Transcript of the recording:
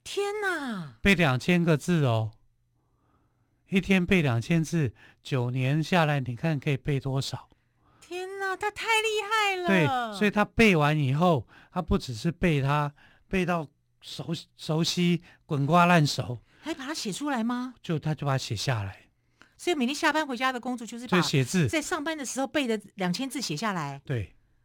天哪、啊，背两千个字哦，一天背两千字，九年下来，你看可以背多少？天哪、啊，他太厉害了。对，所以他背完以后，他不只是背他，他背到熟熟悉、滚瓜烂熟，还把它写出来吗？就他就把它写下来。所以每天下班回家的工作就是把就写字，在上班的时候背的两千字写下来。对